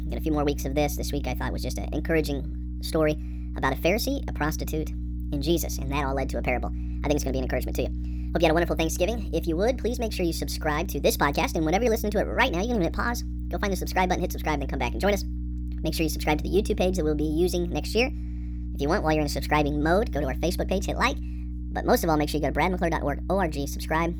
got a few more weeks of this. This week I thought was just an encouraging story about a Pharisee, a prostitute, and Jesus. And that all led to a parable. I think it's going to be an encouragement to you. Hope you had a wonderful Thanksgiving. If you would, please make sure you subscribe to this podcast. And whenever you're listening to it right now, you can even hit pause. Go find the subscribe button, hit subscribe, and then come back and join us. Make sure you subscribe to the YouTube page that we'll be using next year. If you want, while you're in subscribing mode, go to our Facebook page, hit like. But most of all, make sure you go to bradmcclure.org, O-R-G, subscribe,